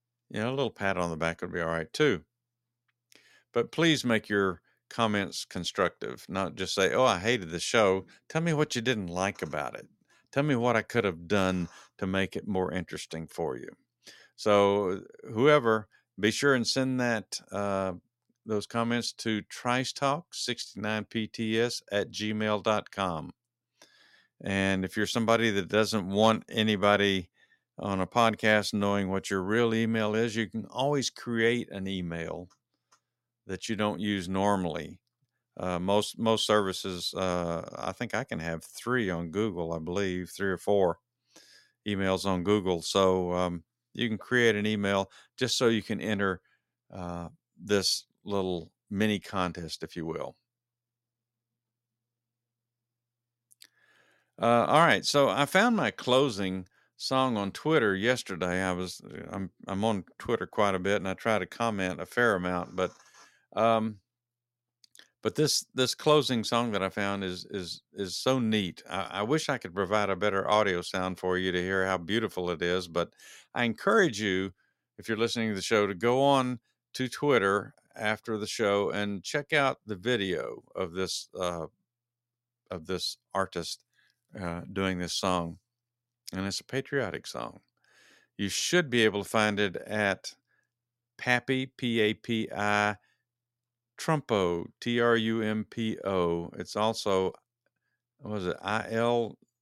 you know, a little pat on the back would be all right, too. But please make your comments constructive, not just say, oh, I hated the show. Tell me what you didn't like about it. Tell me what I could have done to make it more interesting for you. So, whoever, be sure and send that uh, those comments to tristalk69pts at gmail.com. And if you're somebody that doesn't want anybody on a podcast knowing what your real email is, you can always create an email that you don't use normally uh most most services uh i think i can have 3 on google i believe 3 or 4 emails on google so um you can create an email just so you can enter uh this little mini contest if you will uh all right so i found my closing song on twitter yesterday i was i'm i'm on twitter quite a bit and i try to comment a fair amount but um but this this closing song that I found is is is so neat. I, I wish I could provide a better audio sound for you to hear how beautiful it is. But I encourage you, if you're listening to the show, to go on to Twitter after the show and check out the video of this uh, of this artist uh, doing this song. And it's a patriotic song. You should be able to find it at Pappy P A P I trumpo t-r-u-m-p-o it's also what was it i-l